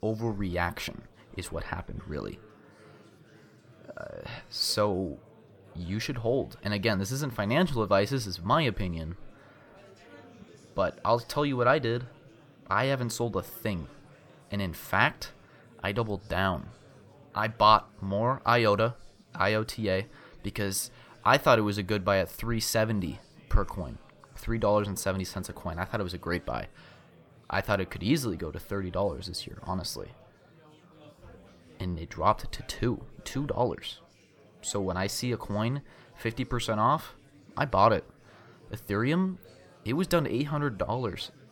overreaction is what happened really uh, so you should hold and again this isn't financial advice this is my opinion but I'll tell you what I did I haven't sold a thing and in fact I doubled down I bought more IOTA I O T A because I thought it was a good buy at 370 per coin $3.70 a coin. I thought it was a great buy. I thought it could easily go to $30 this year, honestly. And it dropped to 2, $2. So when I see a coin 50% off, I bought it. Ethereum, it was down to